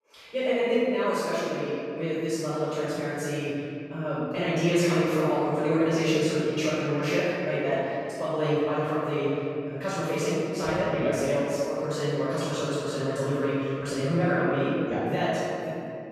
Yeah, and I think now, especially with this level of transparency. Um, and ideas coming from all over the organization, this sort of intrapreneurship, right? That it's bubbling either from the uh, customer-facing side mm-hmm. of it, maybe yep. a sales or person or a customer service person or a delivery person, whomever it might be. Yeah, that the,